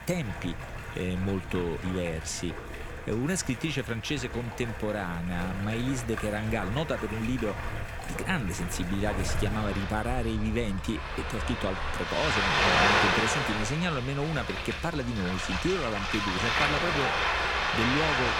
tempi eh, molto diversi. Una scrittrice francese contemporanea, Mailise de Kerangal, nota per un libro di grande sensibilità che si chiamava Riparare i Viventi e che ha scritto altre cose molto interessanti, ne segnalo almeno una perché parla di noi. Si intitola Lampedusa e parla proprio del luogo